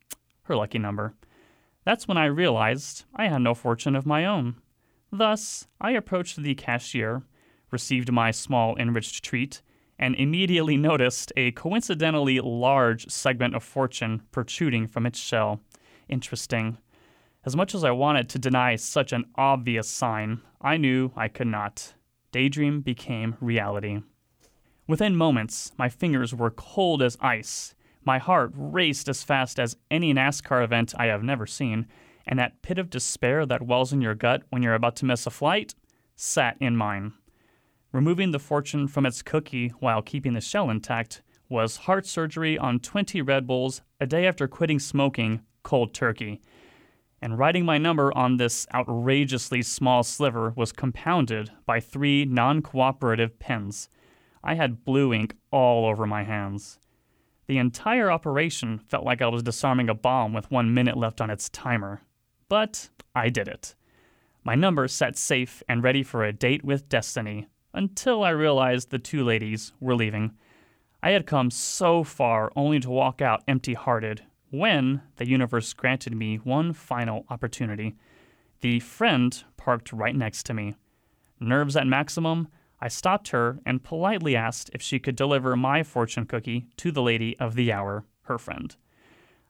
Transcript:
her lucky number. That's when I realized I had no fortune of my own. Thus, I approached the cashier, received my small enriched treat. And immediately noticed a coincidentally large segment of fortune protruding from its shell. Interesting. As much as I wanted to deny such an obvious sign, I knew I could not. Daydream became reality. Within moments, my fingers were cold as ice. My heart raced as fast as any NASCAR event I have never seen, and that pit of despair that wells in your gut when you're about to miss a flight sat in mine. Removing the fortune from its cookie while keeping the shell intact was heart surgery on 20 Red Bulls a day after quitting smoking cold turkey. And writing my number on this outrageously small sliver was compounded by three non cooperative pens. I had blue ink all over my hands. The entire operation felt like I was disarming a bomb with one minute left on its timer. But I did it. My number sat safe and ready for a date with destiny. Until I realized the two ladies were leaving. I had come so far only to walk out empty hearted when the universe granted me one final opportunity. The friend parked right next to me. Nerves at maximum, I stopped her and politely asked if she could deliver my fortune cookie to the lady of the hour, her friend.